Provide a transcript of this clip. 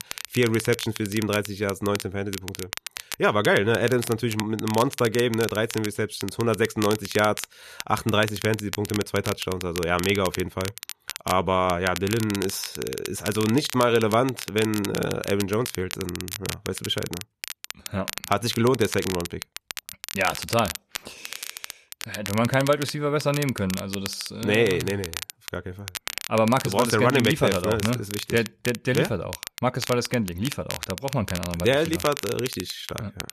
Vier Receptions für 37 Yards, 19 Fantasy-Punkte. Ja, war geil. Ne? Adams natürlich mit einem Monster-Game. Ne? 13 Receptions, 196 Yards, 38 Fantasy-Punkte mit zwei Touchdowns. Also, ja, mega auf jeden Fall. Aber ja, Dylan ist, ist also nicht mal relevant, wenn äh, Evan Jones fehlt. Dann ja, weißt du Bescheid. Ne? Ja. Hat sich gelohnt, der second round pick Ja, total. Hätte man keinen Wide receiver besser nehmen können. Also das, nee, äh, nee, nee, auf gar keinen Fall. Aber Marcus wallis Running liefert FF, auch, ne? Ist, ist wichtig. Der, der, der, der liefert auch. Marcus Wallis-Gendling liefert auch, da braucht man keinen anderen receiver Der liefert äh, richtig stark, ja. ja.